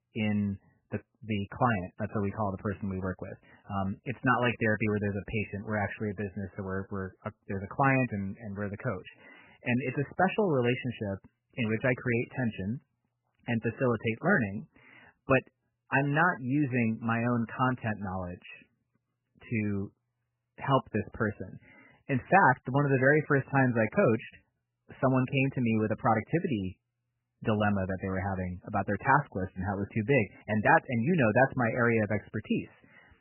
in. The, the client that's what we call the person we work with um, it's not like therapy where there's a patient we're actually a business so we're, we're a, there's a client and and we're the coach and it's a special relationship in which i create tension and facilitate learning but i'm not using my own content knowledge to help this person in fact one of the very first times i coached someone came to me with a productivity Dilemma that they were having about their task list and how it was too big. And that, and you know, that's my area of expertise.